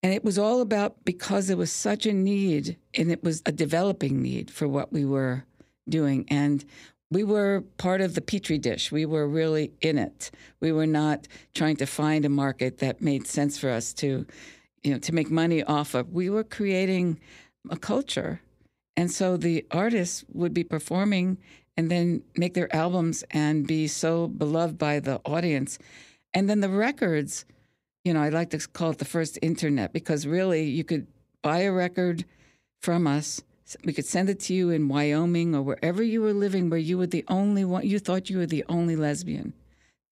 and it was all about because there was such a need and it was a developing need for what we were doing and we were part of the petri dish we were really in it we were not trying to find a market that made sense for us to you know to make money off of we were creating a culture and so the artists would be performing And then make their albums and be so beloved by the audience. And then the records, you know, I like to call it the first internet because really you could buy a record from us. We could send it to you in Wyoming or wherever you were living where you were the only one, you thought you were the only lesbian